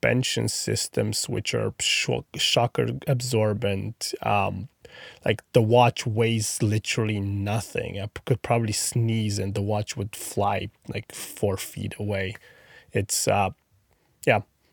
systems which are sh- shocker absorbent. Um, like the watch weighs literally nothing. I could probably sneeze and the watch would fly like four feet away. It's, uh, yeah.